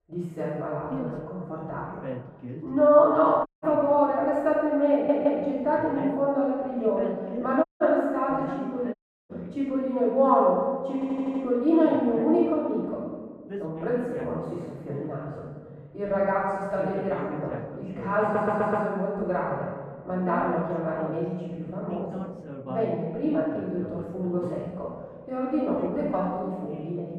disse al malato per confortarlo. No, no, per favore, arrestate me, gettatemi in fondo alla prigione. Ma non arrestate Cipollino. Cipollino è buono. Cipollino è il mio unico amico. Don Prezzemolo si soffiò il naso. Il ragazzo sta delirando. Il caso è molto grave. Mandarono ma a chiamare i medici più famosi. Venne prima il dottor Fungosecco, e ordinò un decotto di funghi